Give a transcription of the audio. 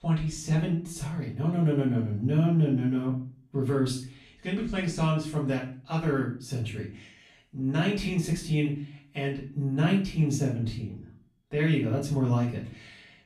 Sorry, no, no, no, no, no, no, no, no, no, no. Reverse. He's going to be playing songs from that other century, 1916 and 1917. There you go, that's more like it.